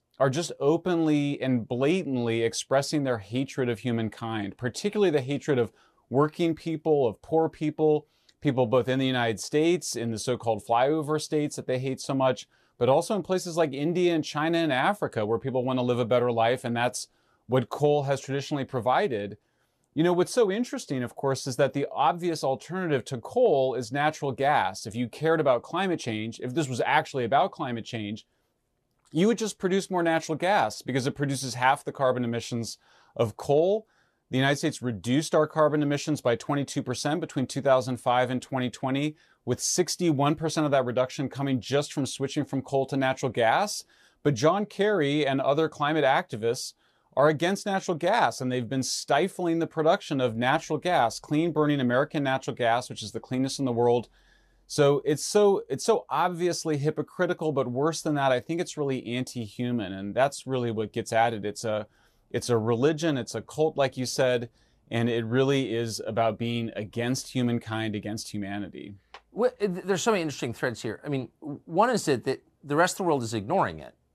are just openly and blatantly expressing their hatred of humankind, particularly the hatred of. Working people, of poor people, people both in the United States, in the so called flyover states that they hate so much, but also in places like India and China and Africa, where people want to live a better life. And that's what coal has traditionally provided. You know, what's so interesting, of course, is that the obvious alternative to coal is natural gas. If you cared about climate change, if this was actually about climate change, you would just produce more natural gas because it produces half the carbon emissions of coal. The United States reduced our carbon emissions by 22% between 2005 and 2020 with 61% of that reduction coming just from switching from coal to natural gas, but John Kerry and other climate activists are against natural gas and they've been stifling the production of natural gas, clean burning American natural gas which is the cleanest in the world. So it's so it's so obviously hypocritical but worse than that I think it's really anti-human and that's really what gets added. It's a it's a religion, it's a cult, like you said, and it really is about being against humankind, against humanity. Well, there's so many interesting threads here. I mean, one is it that the rest of the world is ignoring it,